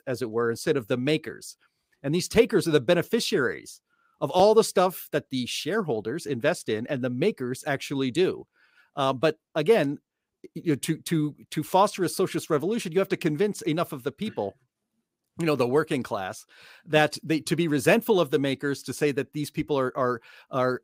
as it were, instead of the makers. And these takers are the beneficiaries of all the stuff that the shareholders invest in, and the makers actually do. Uh, but again, you know, to to to foster a socialist revolution, you have to convince enough of the people, you know, the working class, that they to be resentful of the makers, to say that these people are are are